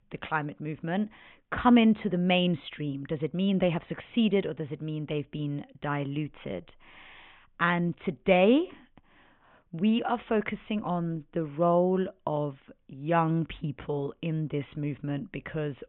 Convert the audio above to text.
the climate movement, come into the mainstream. Does it mean they have succeeded or does it mean they've been diluted? And today, we are focusing on the role of young people in this movement because,